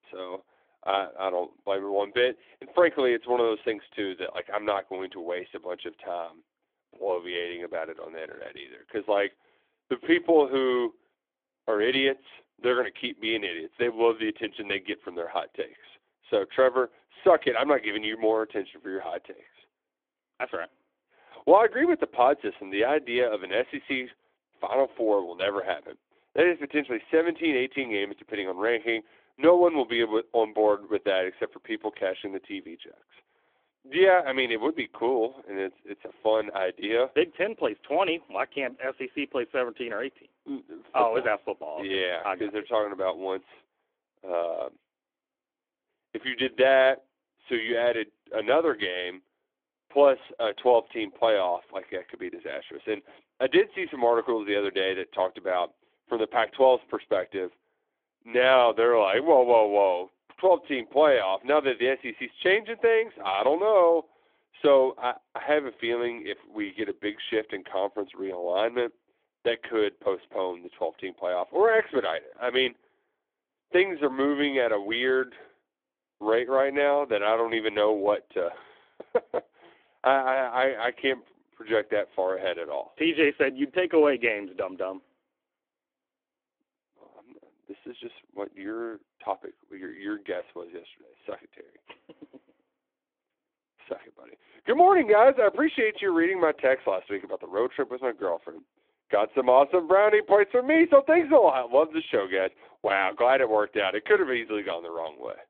So – I, I don't blame her one bit and frankly it's one of those things too that like i'm not going to waste a bunch of time obviating about it on the internet either because like the people who are idiots they're going to keep being idiots they love the attention they get from their hot takes so trevor suck it i'm not giving you more attention for your hot takes that's all right well i agree with the pod system the idea of an sec final four will never happen that is potentially 17 18 games depending on ranking no one will be on board with that except for people cashing the TV jacks. Yeah, I mean it would be cool, and it's it's a fun idea. Big Ten plays twenty. Why can't SEC play seventeen or eighteen? Oh, is that football? Okay. Yeah, because they're talking about once. Um, if you did that, so you added another game plus a twelve-team playoff, like that could be disastrous. And I did see some articles the other day that talked about from the Pac-12's perspective now they're like whoa whoa whoa 12 team playoff now that the sec's changing things i don't know so i have a feeling if we get a big shift in conference realignment that could postpone the 12-team playoff or expedite it i mean things are moving at a weird rate right now that i don't even know what to i i i can't project that far ahead at all tj said you'd take away games dumb dumb um, this is just what your topic, your, your guest was yesterday. Suck it, Terry. Suck it, buddy. Good morning, guys. I appreciate you reading my text last week about the road trip with my girlfriend. Got some awesome brownie points for me. So thanks a lot. Love the show, guys. Wow. Glad it worked out. It could have easily gone the wrong way.